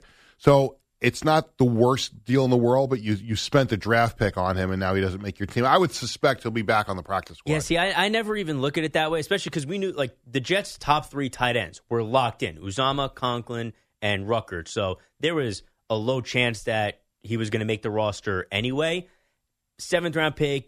So. It's not the worst deal in the world, but you you spent the draft pick on him, and now he doesn't make your team. I would suspect he'll be back on the practice squad. Yeah, see, I, I never even look at it that way, especially because we knew, like, the Jets' top three tight ends were locked in, Uzama, Conklin, and Ruckert. So there was a low chance that he was going to make the roster anyway. Seventh-round pick,